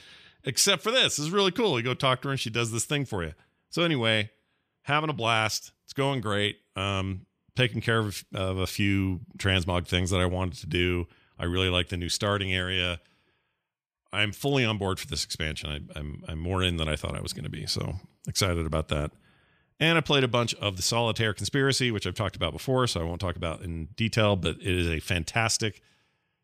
Except for this, it's really cool. You go talk to her and she does this thing for you. So anyway, having a blast. It's going great. Um, taking care of, of a few transmog things that I wanted to do. I really like the new starting area. I'm fully on board for this expansion. I, I'm I'm more in than I thought I was going to be. So excited about that! And I played a bunch of the Solitaire Conspiracy, which I've talked about before, so I won't talk about in detail. But it is a fantastic